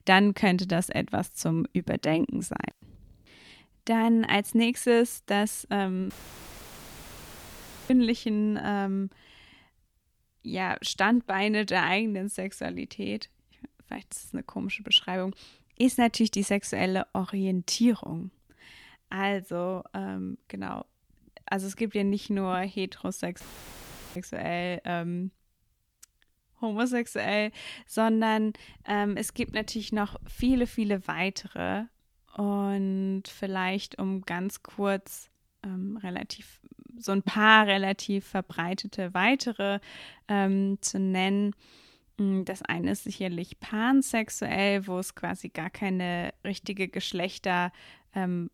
dann könnte das etwas zum Überdenken sein. Dann als nächstes, das ähm, persönlichen ähm, ja, Standbeine der eigenen Sexualität, vielleicht ist das eine komische Beschreibung, ist natürlich die sexuelle Orientierung. Also ähm, genau also es gibt ja nicht nur heterosexuell bisexuell ähm, homosexuell sondern ähm, es gibt natürlich noch viele viele weitere und vielleicht um ganz kurz ähm, relativ so ein paar relativ verbreitete weitere ähm, zu nennen das eine ist sicherlich pansexuell, wo es quasi gar keine richtige